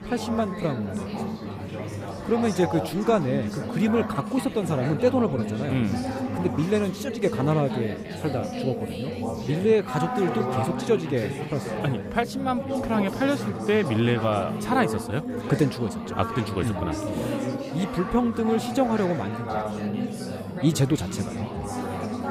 80만 프랑으로 되어 있습니다. 그러면 이제 그 중간에 그 그림을 갖고 있었던 사람은 떼돈을 벌었잖아요. 음. 근데 밀레는 찢어지게 가난하게 살다 죽었거든요. 음. 밀레의 가족들도 계속 찢어지게 살았어요. 아니, 음. 80만 프랑에 팔렸을 때 밀레가 살아 있었어요? 그땐 죽어 있었죠. 아, 그땐 죽어 있었구나. 음. 이 불평등을 시정하려고 만든 겁니다. 이 제도 자체가요.